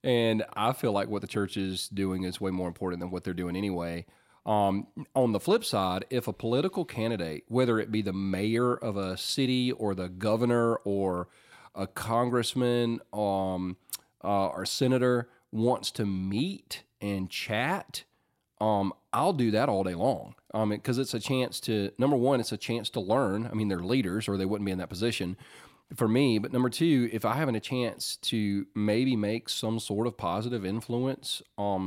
And I feel like what the church is doing is way more important than what they're doing anyway. Um, on the flip side, if a political candidate, whether it be the mayor of a city or the governor or a congressman um, uh, or senator, wants to meet and chat, um, I'll do that all day long. Because um, it's a chance to, number one, it's a chance to learn. I mean, they're leaders or they wouldn't be in that position for me. But number two, if I haven't a chance to maybe make some sort of positive influence, um,